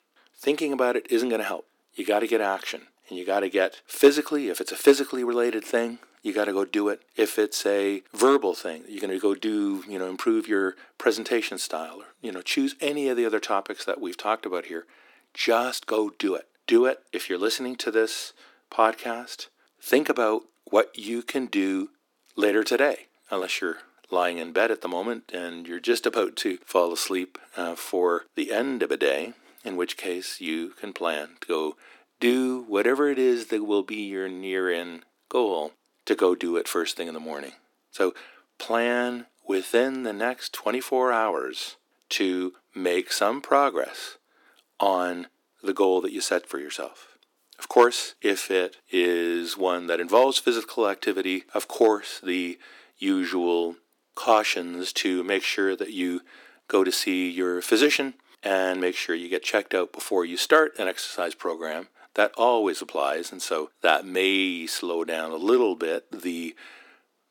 Thinking about it isn't going to help. You got to get action. And you got to get physically, if it's a physically related thing, you got to go do it. If it's a verbal thing, you're going to go do, you know, improve your presentation style or, you know, choose any of the other topics that we've talked about here. Just go do it. Do it. If you're listening to this podcast, think about what you can do later today, unless you're lying in bed at the moment and you're just about to fall asleep uh, for the end of a day, in which case you can plan to go. Do whatever it is that will be your near end goal to go do it first thing in the morning. So plan within the next 24 hours to make some progress on the goal that you set for yourself. Of course, if it is one that involves physical activity, of course, the usual cautions to make sure that you go to see your physician and make sure you get checked out before you start an exercise program. That always applies. And so that may slow down a little bit the